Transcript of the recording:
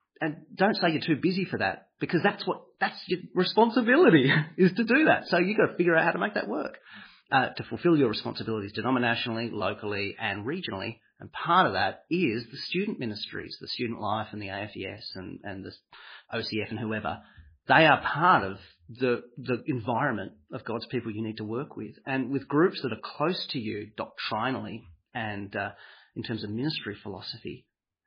and don't say you're too busy for that because that's what that's your responsibility is to do that so you've got to figure out how to make that work uh, to fulfill your responsibilities denominationally locally and regionally and part of that is the student ministries the student life and the afes and, and the ocf and whoever they are part of the, the environment of god's people you need to work with and with groups that are close to you doctrinally and uh, in terms of ministry philosophy